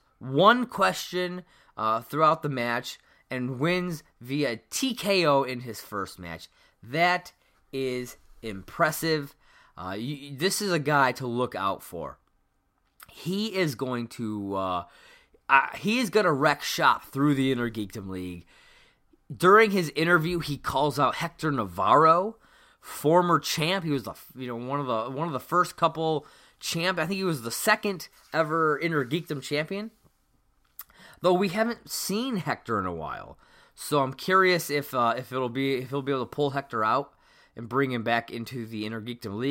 one question uh, throughout the match and wins via TKO in his first match. That is impressive. Uh, you, this is a guy to look out for. He is going to. Uh, uh, he's gonna wreck shop through the intergeekdom league during his interview he calls out hector navarro former champ he was the you know one of the one of the first couple champ i think he was the second ever intergeekdom champion though we haven't seen hector in a while so i'm curious if uh if it'll be if he'll be able to pull hector out and bring him back into the intergeekdom